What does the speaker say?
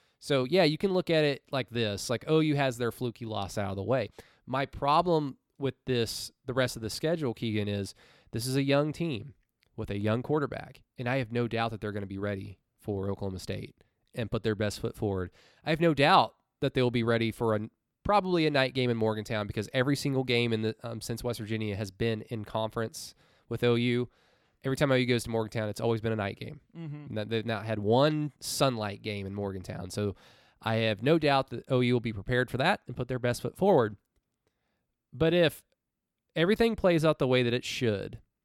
So, yeah, you can look at it like this. Like OU has their fluky loss out of the way. My problem with this, the rest of the schedule, Keegan, is this is a young team with a young quarterback, and I have no doubt that they're going to be ready for Oklahoma State and put their best foot forward. I have no doubt that they will be ready for a probably a night game in Morgantown because every single game in the um, since West Virginia has been in conference with OU, every time OU goes to Morgantown, it's always been a night game. Mm-hmm. They've not had one sunlight game in Morgantown. So, I have no doubt that OU will be prepared for that and put their best foot forward. But if everything plays out the way that it should,